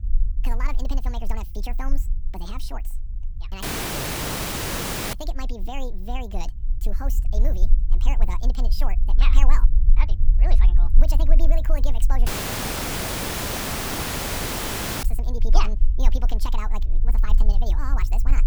because a lot of independent filmmakers don't have feature films but they have shorts. Yeah. And I think it might be very, very good to host a movie and pair it with an independent short that might yeah. pair well. That would be really fucking cool. Which I think would be really cool to give exposure to some indie people. Yeah. And you know, people can check it out like what's a five, ten minute video. Oh, I'll watch this. Why not?